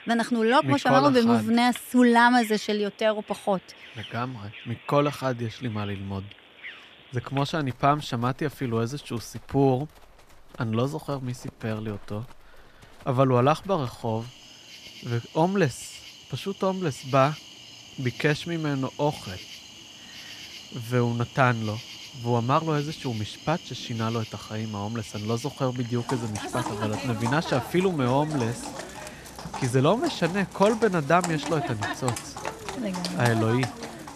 ואנחנו לא, כמו שאמרנו, במובנה הסולם הזה של יותר או פחות. לגמרי. מכל אחד יש לי מה ללמוד. זה כמו שאני פעם שמעתי אפילו איזשהו סיפור, אני לא זוכר מי סיפר לי אותו, אבל הוא הלך ברחוב, והומלס, פשוט הומלס בא, ביקש ממנו אוכל, והוא נתן לו, והוא אמר לו איזשהו משפט ששינה לו את החיים, ההומלס. אני לא זוכר בדיוק איזה משפט, אבל את מבינה שאפילו מהומלס, כי זה לא משנה, כל בן אדם יש לו את הניצוץ. לגמרי. האלוהי.